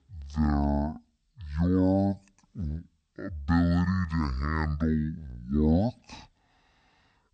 your ability to handle work